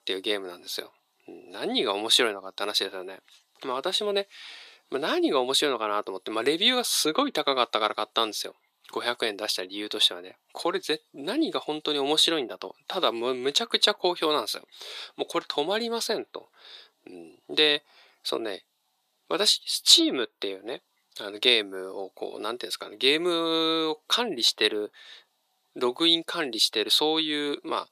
ていうゲームなんですよ。何が面白いのかって話ですよね。まあ、私もね、まあ、何が面白いのかなと思って、まあ、レビューがすごい高かったから買ったんですよ。500円出した理由としてはね、これぜ何が本当に面白いんだと。ただもうめちゃくちゃ好評なんですよ。もうこれ止まりませんと。うん、で、そのね、私、スチームっていうね、あのゲームをこう、なんていうんですかね、ゲームを管理してる、ログイン管理してる、そういう、まあ